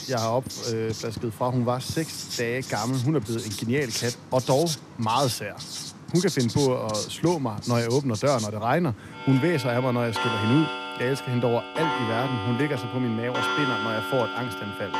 jeg har opflasket fra. Hun var seks dage gammel. Hun er blevet en genial kat. Og dog, meget sær. Hun kan finde på at slå mig, når jeg åbner døren, når det regner. Hun væser af mig, når jeg skiller hende ud. Jeg elsker hende over alt i verden. Hun ligger sig på min mave og spinder, når jeg får et angstanfald.